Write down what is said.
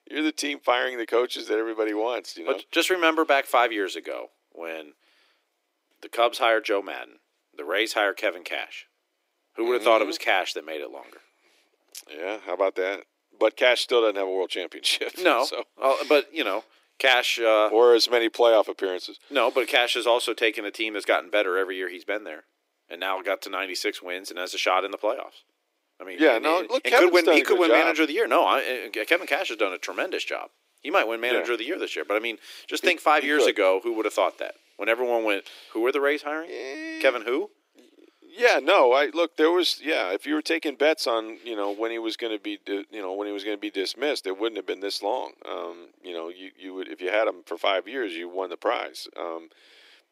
you're the team firing the coaches that everybody wants. You know? but just remember back five years ago when the Cubs hired Joe Madden, the Rays hired Kevin Cash. Who would have mm-hmm. thought it was Cash that made it longer? Yeah, how about that? But Cash still doesn't have a World Championship. No, so. but you know. Cash uh, or as many playoff appearances. No, but Cash has also taken a team that's gotten better every year he's been there, and now got to 96 wins and has a shot in the playoffs. I mean, yeah, and, no, look, Kevin Kevin's he a could good win job. manager of the year. No, I, uh, Kevin Cash has done a tremendous job. He might win manager yeah. of the year this year, but I mean, just he, think five years could. ago, who would have thought that when everyone went, who are the Rays hiring? Yeah. Kevin who yeah no i look there was yeah if you were taking bets on you know when he was gonna be you know when he was gonna be dismissed it wouldn't have been this long um you know you you would if you had him for five years you won the prize um